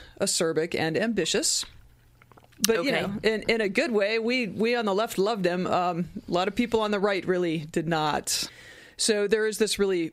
acerbic, and ambitious but okay. you know in, in a good way we, we on the left loved him um, a lot of people on the right really did not so there is this really